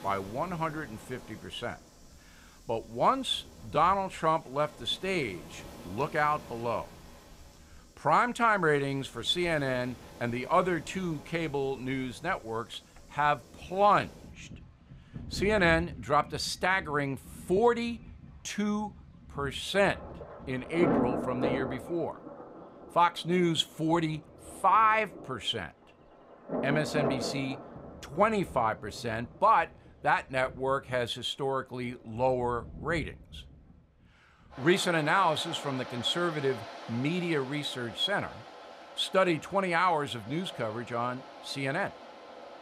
by 150%. But once Donald Trump left the stage, look out below. Primetime ratings for CNN and the other two cable news networks have plunged. CNN dropped a staggering 42% in April from the year before. Fox News, 45%. MSNBC, 25%. But that network has historically lower ratings. Recent analysis from the conservative media research center studied 20 hours of news coverage on CNN.